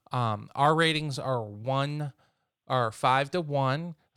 our ratings are one or five to one.